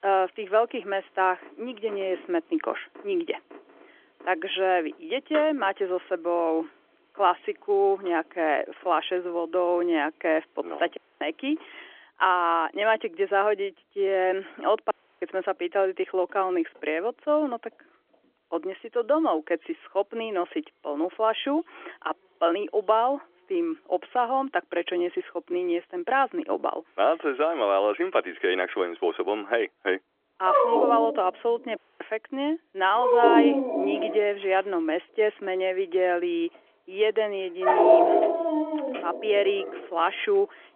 v tých veľkých mestách nikde nie je smetný koš. Nikde. Takže vy idete, máte so sebou klasiku, nejaké flaše s vodou, nejaké v podstate sneky a nemáte kde zahodiť tie odpadky. keď sme sa pýtali tých lokálnych sprievodcov, no tak... Odnesi to domov, keď si schopný nosiť plnú fľašu a plný obal s tým obsahom, tak prečo nie si schopný niesť ten prázdny obal? Áno, to je zaujímavé, ale sympatické inak svojím spôsobom. Hej, hej, A fungovalo to absolútne perfektne. Naozaj nikde v žiadnom meste sme nevideli jeden jediný papierík, fľašu,